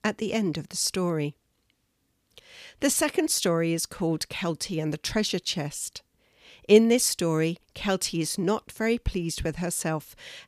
at the end of the story. The second story is called Kelty and the Treasure Chest. In this story, Kelty is not very pleased with herself